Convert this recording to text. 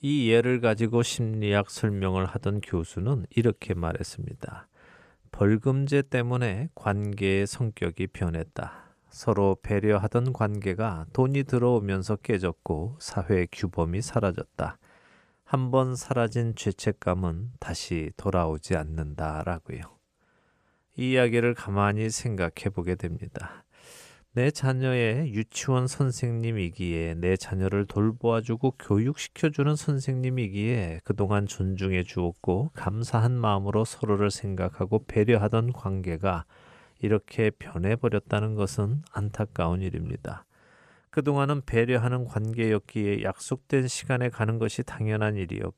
이 예를 가지고 심리학 설명을 하던 교수는 이렇게 말했습니다. 벌금제 때문에 관계의 성격이 변했다. 서로 배려하던 관계가 돈이 들어오면서 깨졌고 사회의 규범이 사라졌다. 한번 사라진 죄책감은 다시 돌아오지 않는다라고요. 이 이야기를 가만히 생각해 보게 됩니다. 내 자녀의 유치원 선생님이기에 내 자녀를 돌보아주고 교육시켜주는 선생님이기에 그동안 존중해 주었고 감사한 마음으로 서로를 생각하고 배려하던 관계가 이렇게 변해버렸다는 것은 안타까운 일입니다. 그동안은 배려하는 관계였기에 약속된 시간에 가는 것이 당연한